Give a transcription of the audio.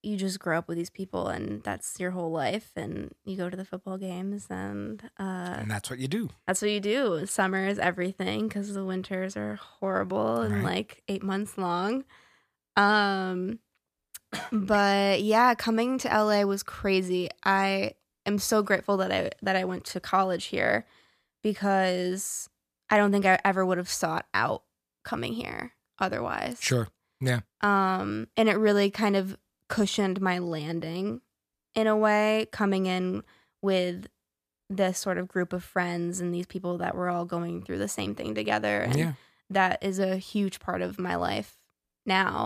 you just grow up with these people, and that's your whole life. And you go to the football games, and uh, and that's what you do. That's what you do. Summer is everything because the winters are horrible right. and like eight months long. Um, but yeah, coming to LA was crazy. I am so grateful that I that I went to college here because I don't think I ever would have sought out coming here otherwise. Sure. Yeah. Um, and it really kind of. Cushioned my landing in a way, coming in with this sort of group of friends and these people that were all going through the same thing together. And yeah. that is a huge part of my life now,